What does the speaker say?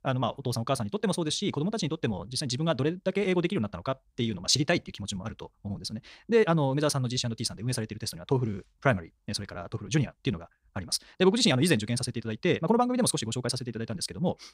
あのまあお父さんお母さんにとってもそうですし子どもたちにとっても実際に自分がどれだけ英語できるようになったのか。っていうの知りたいっていとうう気持ちもあると思うんですよ、ね、であの梅澤さんの GC&T さんで運営されているテストにはトーフルプライマリーそれからトフルジュニアっていうのがあります。で僕自身あの以前受験させていただいて、まあ、この番組でも少しご紹介させていただいたんですけども